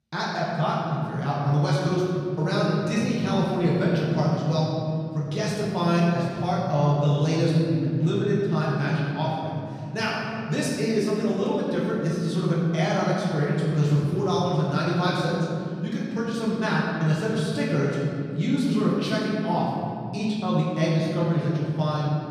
at Epcot. And if you're out on the West Coast, around Disney California Adventure Park as well for guests to find as part of the latest m- limited time magic offering. Now, this is something a little bit different. This is a sort of an add on experience because for $4.95, you can purchase a map and a set of stickers used for sort of checking off. Each of the egg discoveries that you'll find